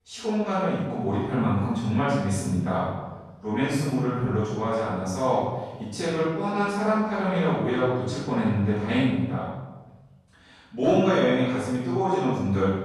시공간을 잊고 몰입할 만큼 정말 재밌습니다. 로맨스물을 별로 좋아하지 않아서 이 책을 뻔한 사랑 타령이라 오해하고 놓칠 뻔했는데 다행입니다. 모험과 여행에 가슴이 뜨거워지는 분들